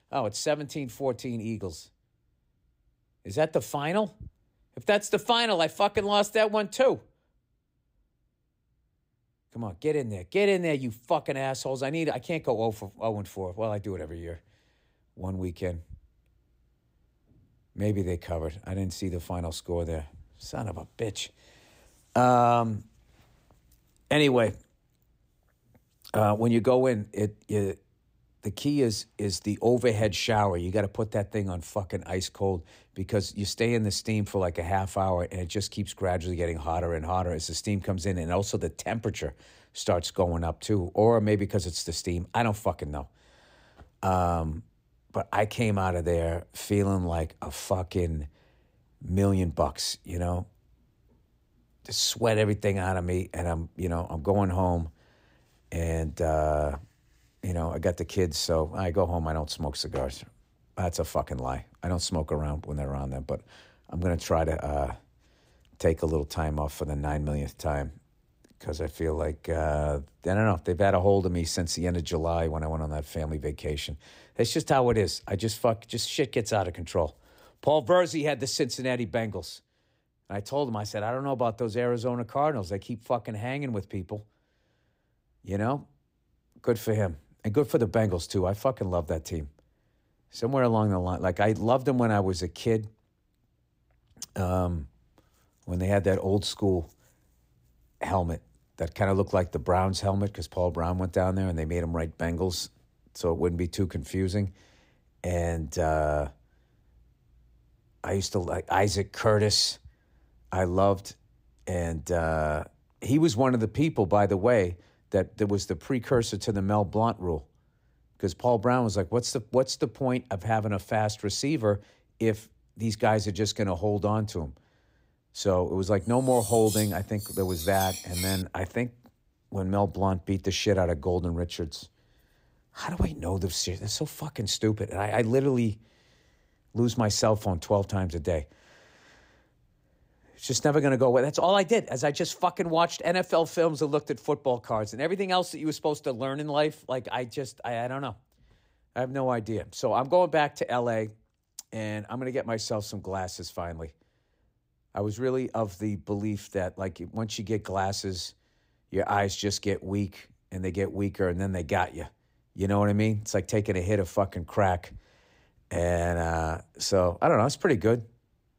Oh, it's 17 14 Eagles. Is that the final? If that's the final, I fucking lost that one too. Come on, get in there. Get in there, you fucking assholes. I need, I can't go 0, for, 0 and 4. Well, I do it every year. One weekend. Maybe they covered. I didn't see the final score there. Son of a bitch. Um,. Anyway, uh, when you go in, it, it the key is is the overhead shower. You got to put that thing on fucking ice cold because you stay in the steam for like a half hour, and it just keeps gradually getting hotter and hotter as the steam comes in, and also the temperature starts going up too. Or maybe because it's the steam, I don't fucking know. Um, but I came out of there feeling like a fucking million bucks, you know. Sweat everything out of me, and I'm, you know, I'm going home, and uh, you know, I got the kids, so I go home. I don't smoke cigars. That's a fucking lie. I don't smoke around when they're on them, but I'm gonna try to uh, take a little time off for the nine millionth time because I feel like uh, I don't know. They've had a hold of me since the end of July when I went on that family vacation. That's just how it is. I just fuck. Just shit gets out of control. Paul Versey had the Cincinnati Bengals. I told him. I said, I don't know about those Arizona Cardinals. They keep fucking hanging with people. You know, good for him, and good for the Bengals too. I fucking love that team. Somewhere along the line, like I loved them when I was a kid. Um, when they had that old school helmet that kind of looked like the Browns helmet because Paul Brown went down there and they made him write Bengals, so it wouldn't be too confusing. And uh, I used to like Isaac Curtis. I loved, and uh, he was one of the people, by the way, that there was the precursor to the Mel Blount rule, because Paul Brown was like, "What's the what's the point of having a fast receiver if these guys are just going to hold on to him?" So it was like, "No more holding." I think there was that, and then I think when Mel Blount beat the shit out of Golden Richards, how do I know this? They're so fucking stupid. And I, I literally lose my cell phone twelve times a day. It's just never going to go away. That's all I did as I just fucking watched NFL films and looked at football cards and everything else that you were supposed to learn in life. Like, I just, I, I don't know. I have no idea. So, I'm going back to LA and I'm going to get myself some glasses finally. I was really of the belief that, like, once you get glasses, your eyes just get weak and they get weaker and then they got you. You know what I mean? It's like taking a hit of fucking crack. And uh, so, I don't know. It's pretty good.